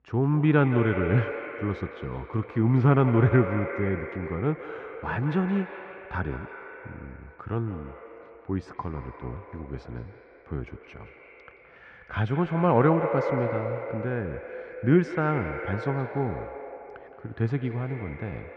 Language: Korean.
좀비란 노래를 불렀었죠. 그렇게 음산한 노래를 부를 때의 느낌과는 완전히 다른, 음, 그런 보이스 컬러를 또이 곡에서는 보여줬죠. 가족은 정말 어려운 것 같습니다. 근데 늘상 반성하고 그리고 되새기고 하는 건데